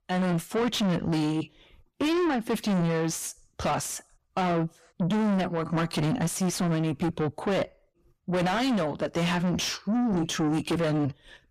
and unfortunately in my 15 years plus of doing network marketing i see so many people quit when i know that they haven't truly truly given